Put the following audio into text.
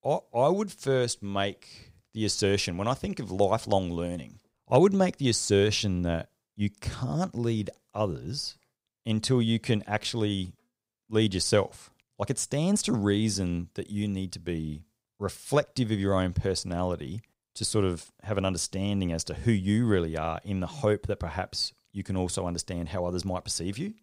I, I would first make the assertion when i think of lifelong learning i would make the assertion that you can't lead others until you can actually Lead yourself. Like it stands to reason that you need to be reflective of your own personality to sort of have an understanding as to who you really are, in the hope that perhaps you can also understand how others might perceive you.